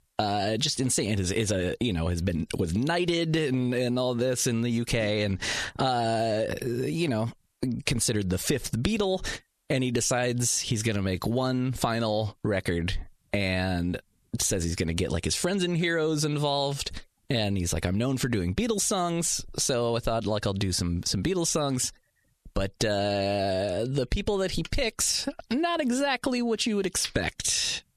uh, just insane. And is is a you know has been was knighted and and all this in the UK, and uh, you know, considered the fifth Beatle, and he decides he's gonna make one final record, and says he's gonna get like his friends and heroes involved, and he's like, I'm known for doing Beatles songs, so I thought like I'll do some some Beatles songs, but uh the people that he picks, not exactly what you would expect.